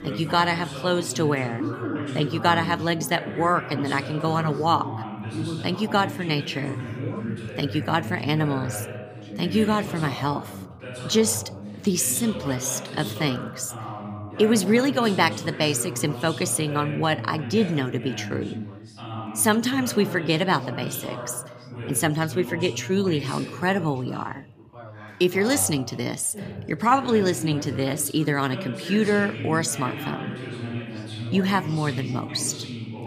Thank you, God, I have clothes to wear. Thank you, God, I have legs that work and that I can go on a walk. Thank you, God, for nature. Thank you, God, for animals. Thank you, God, for my health. Just the simplest of things. It was really going back to the basics and focusing on what I did know to be true. Sometimes we forget about the basics, and sometimes we forget truly how incredible we are. If you're listening to this, you're probably listening to this either on a computer or a smartphone. You have more than most.